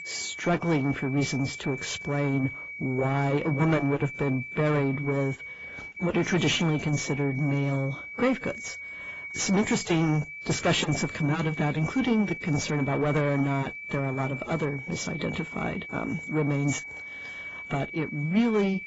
struggling for reasons to explain why a woman would have been buried with what are traditionally considered male grave goods. Some interesting discussions have come out of that, including the concern about whether or not there are a lot of other misidentified um, remains. But it really